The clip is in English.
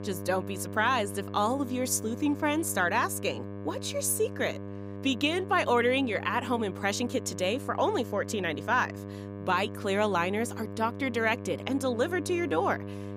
Just don't be surprised if all of your sleuthing friends start asking, what's your secret? Begin by ordering your at home impression kit today for only $1495. Byte Clear Aligners are doctor directed and delivered to your door.